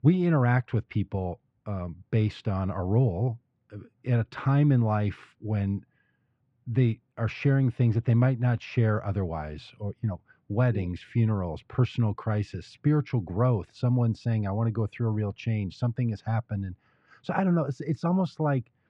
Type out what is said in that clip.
we interact with people um, based on a role at a time in life when they are sharing things that they might not share otherwise, or you know, weddings, funerals, personal crisis, spiritual growth. Someone saying, "I want to go through a real change." Something has happened, and so I don't know. It's, it's almost like